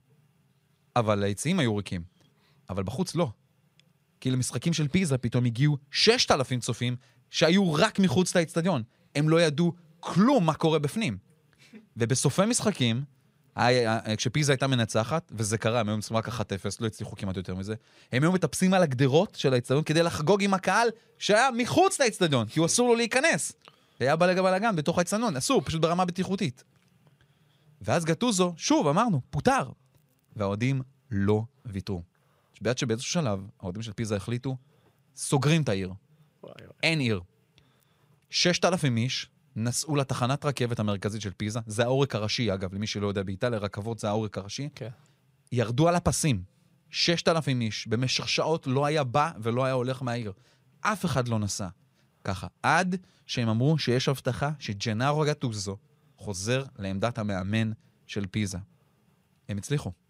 אבל היציאים היו ריקים. אבל בחוץ לא. כי למשחקים של פיזה פתאום הגיעו 6,000 צופים שהיו רק מחוץ לאצטדיון. הם לא ידעו כלום מה קורה בפנים. ובסופי משחקים, כשפיזה הייתה מנצחת, וזה קרה, הם היו נצחו רק 1-0, לא הצליחו כמעט יותר מזה, הם היו מטפסים על הגדרות של האצטדיון כדי לחגוג עם הקהל שהיה מחוץ לאצטדיון, כי הוא אסור לו להיכנס. היה בא לגבי לגן בתוך האצטדיון, אסור, פשוט ברמה בטיחותית. ואז גטוזו, שוב אמרנו, פוטר. והאוהדים לא ויתרו. בעד שבאיזשהו שלב, האוהדים של פיזה החליטו, סוגרים את העיר. וואי, וואי. אין עיר. ששת אלפים איש נסעו לתחנת רכבת המרכזית של פיזה, זה העורק הראשי, אגב, למי שלא יודע, בעיטה לרכבות זה העורק הראשי, okay. ירדו על הפסים. ששת אלפים איש, במשך שעות לא היה בא ולא היה הולך מהעיר. אף אחד לא נסע ככה, עד שהם אמרו שיש הבטחה שג'נארו גטוזו חוזר לעמדת המאמן של פיזה. הם הצליחו.